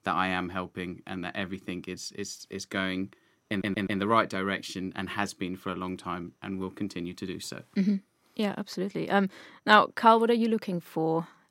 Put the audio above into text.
that I am helping, and that everything is is is going in the right direction, and has been for a long time, and will continue to do so. Mm-hmm. Yeah, absolutely. Um, now, Carl, what are you looking for